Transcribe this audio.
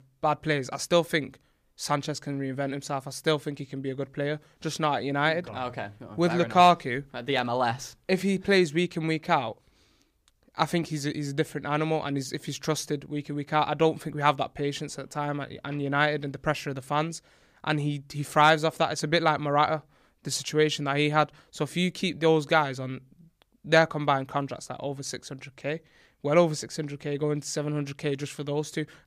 bad players. I still think Sanchez can reinvent himself. I still think he can be a good player. Just not at United. Oh, okay. Oh, With Lukaku enough. at the MLS. If he plays week in, week out, I think he's a he's a different animal and he's if he's trusted week in week out. I don't think we have that patience at the time at and United and the pressure of the fans. And he, he thrives off that. It's a bit like Morata, the situation that he had. So if you keep those guys on their combined contracts at like over six hundred k well, over 600k going to 700k just for those two,